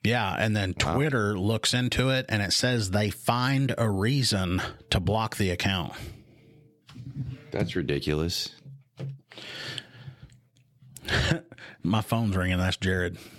Yeah. And then Twitter wow. looks into it and it says they find a reason to block the account. That's ridiculous. My phone's ringing. That's Jared.